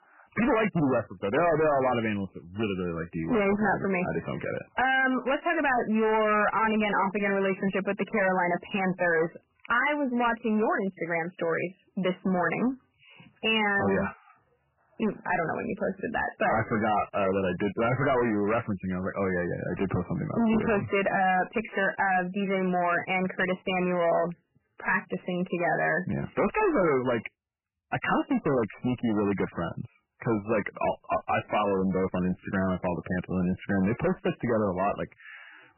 People like D.D. Westbrook though. There are there are a lot of analysts that really, really like DDe Westbrook. Yeah, he's not for just, me. I just don't get it. Um, let's talk about your on again, off again relationship with the Carolina Panthers. I was watching your Instagram stories this morning, and oh yeah, you. I don't know when you posted that, but I forgot uh, that I did. I forgot where you were referencing. I was like, oh yeah, yeah, yeah. I did post something about the you. Two posted of them. a picture of DJ Moore and Curtis Samuel practicing together. Yeah, those guys are like. I kind of think they're like sneaky, really good friends because, like, I follow them both on Instagram. I follow the Panthers on Instagram. They post like together a lot, like